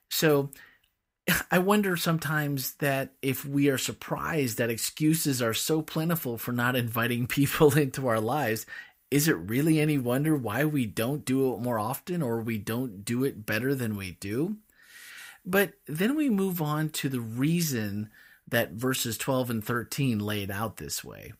So, I wonder sometimes that if we are surprised that excuses are so plentiful for not inviting people into our lives, is it really any wonder why we don't do it more often or we don't do it better than we do? But then we move on to the reason that verses 12 and 13 laid out this way.